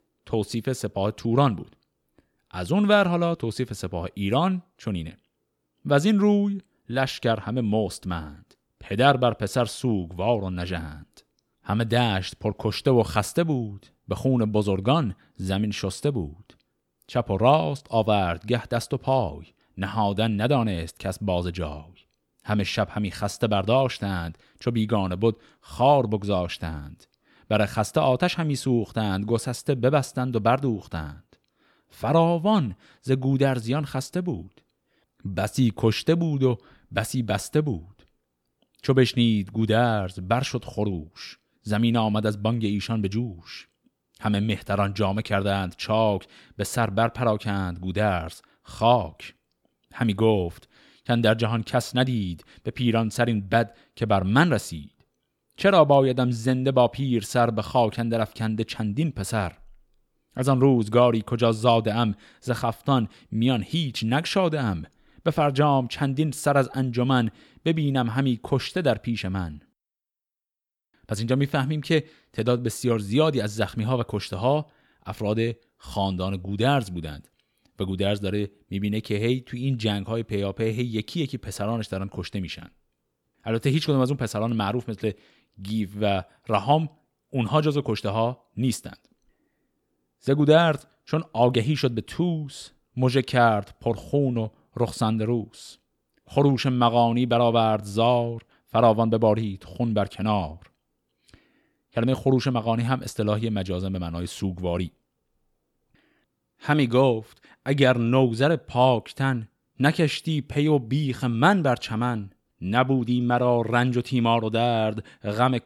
توصیف سپاه توران بود از اون ور حالا توصیف سپاه ایران چنینه. و از این روی لشکر همه مستمند، پدر بر پسر سوگ وار و نجند همه دشت پر کشته و خسته بود به خون بزرگان زمین شسته بود چپ و راست آورد گه دست و پای نهادن ندانست کس باز جای همه شب همی خسته برداشتند چو بیگانه بود خار بگذاشتند برای خسته آتش همی سوختند گسسته ببستند و بردوختند فراوان ز گودرزیان خسته بود بسی کشته بود و بسی بسته بود چو بشنید گودرز بر شد خروش زمین آمد از بانگ ایشان به جوش همه مهتران جامه کردند چاک به سر بر پراکند گودرز خاک همی گفت که در جهان کس ندید به پیران سرین بد که بر من رسید چرا بایدم زنده با پیر سر به خاک اندرف کنده چندین پسر از آن روزگاری کجا زاده ام زخفتان میان هیچ نگشاده ام به فرجام چندین سر از انجمن ببینم همی کشته در پیش من پس اینجا میفهمیم که تعداد بسیار زیادی از زخمی ها و کشته ها افراد خاندان گودرز بودند و گودرز داره میبینه که هی تو این جنگ های هی یکی یکی پسرانش دارن کشته میشن البته هیچ کدوم از اون پسران معروف مثل گیف و رهام اونها جزو کشته ها نیستند زگودرد چون آگهی شد به توس مجه کرد پرخون و رخصند روس خروش مقانی برآورد زار فراوان به خون بر کنار کلمه خروش مقانی هم اصطلاحی مجازم به معنای سوگواری همی گفت اگر نوزر پاکتن نکشتی پی و بیخ من بر چمن نبودی مرا رنج و تیمار و درد غم